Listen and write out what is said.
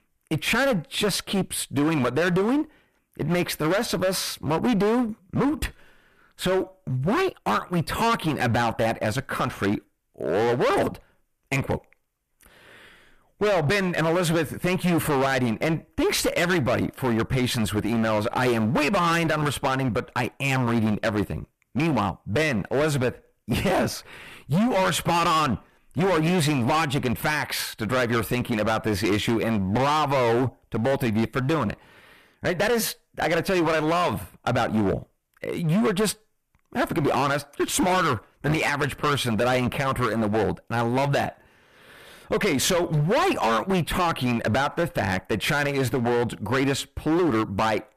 if China just keeps doing what they're doing, it makes the rest of us, what we do, moot. So why aren't we talking about that as a country or a world? End quote. Well, Ben and Elizabeth, thank you for writing. And thanks to everybody for your patience with emails. I am way behind on responding, but I am reading everything. Meanwhile, Ben, Elizabeth, yes, you are spot on. You are using logic and facts to drive your thinking about this issue. And bravo to both of you for doing it. All right. That is, I got to tell you what I love about you all. You are just, if I can be honest, you're smarter than the average person that I encounter in the world. And I love that. Okay. So why aren't we talking about the fact that China is the world's greatest polluter by